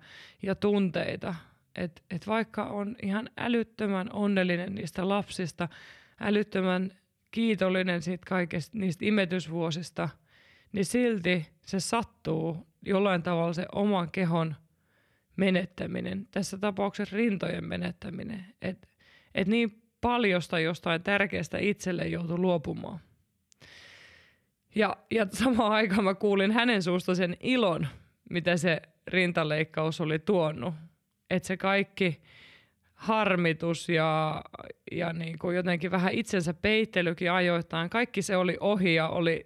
ja tunteita. Että et vaikka on ihan älyttömän onnellinen niistä lapsista, älyttömän kiitollinen siitä kaikesta, niistä imetysvuosista, niin silti se sattuu jollain tavalla se oman kehon menettäminen, tässä tapauksessa rintojen menettäminen, että et niin paljosta jostain tärkeästä itselle joutui luopumaan. Ja, ja samaan aikaan mä kuulin hänen suusta sen ilon, mitä se rintaleikkaus oli tuonut, että se kaikki harmitus ja, ja niin kuin jotenkin vähän itsensä peittelykin ajoittain, kaikki se oli ohi ja oli